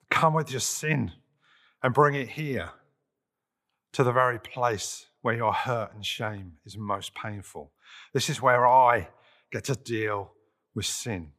Come with your sin and bring it here to the very place where your hurt and shame is most painful. This is where I get to deal with sin.